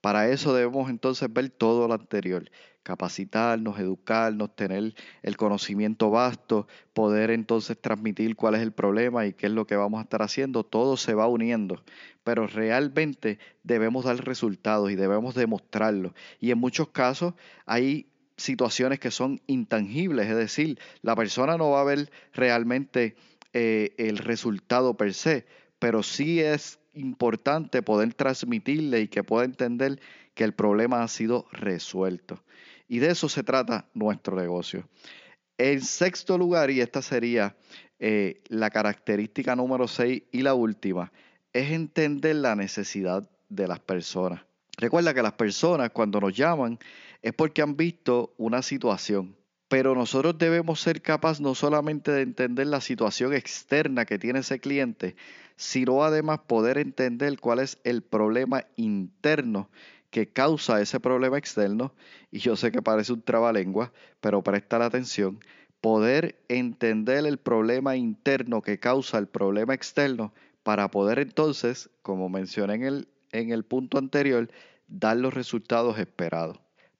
Para eso debemos entonces ver todo lo anterior, capacitarnos, educarnos, tener el conocimiento vasto, poder entonces transmitir cuál es el problema y qué es lo que vamos a estar haciendo. Todo se va uniendo, pero realmente debemos dar resultados y debemos demostrarlo. Y en muchos casos hay situaciones que son intangibles, es decir, la persona no va a ver realmente eh, el resultado per se, pero sí es importante poder transmitirle y que pueda entender que el problema ha sido resuelto y de eso se trata nuestro negocio en sexto lugar y esta sería eh, la característica número seis y la última es entender la necesidad de las personas recuerda que las personas cuando nos llaman es porque han visto una situación pero nosotros debemos ser capaces no solamente de entender la situación externa que tiene ese cliente, sino además poder entender cuál es el problema interno que causa ese problema externo. Y yo sé que parece un trabalengua, pero presta la atención. Poder entender el problema interno que causa el problema externo para poder entonces, como mencioné en el, en el punto anterior, dar los resultados esperados.